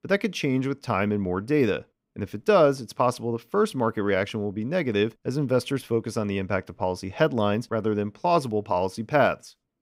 but that could change with time and more data. And if it does, it's possible the first market reaction will be negative as investors focus on the impact of policy headlines rather than plausible policy paths.